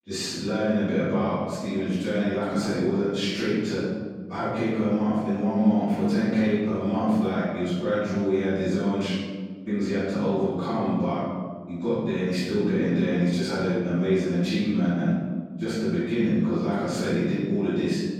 just learning a bit about steven's journey. Like I said, it wasn't straight to 5k per month in one month or 10k per month. Like it was gradual. He had his own things he had to overcome, but he got there and he's still getting there, and he's just had an amazing achievement and just the beginning because like I said he did all of this